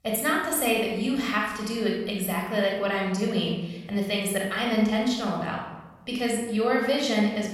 it's not to say that you have to do exactly like what i'm doing and the things that i'm intentional about because your vision is